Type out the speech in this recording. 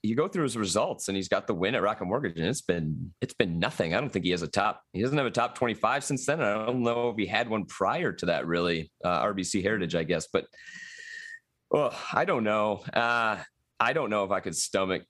uh, you go through his results and he's got the win at Rock and Mortgage and it's been it's been nothing I don't think he has a top he doesn't have a top 25 since then and I don't know if he had one prior to that really uh, RBC Heritage I guess but well uh, I don't know uh, I don't know if I could stomach